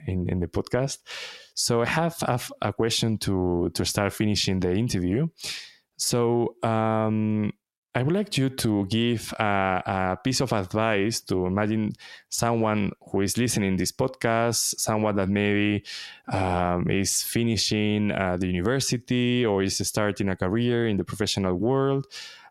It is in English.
in, in the podcast. So I have, have a question to to start finishing the interview. So. Um, I would like you to give a, a piece of advice to imagine someone who is listening to this podcast, someone that maybe um, is finishing uh, the university or is starting a career in the professional world,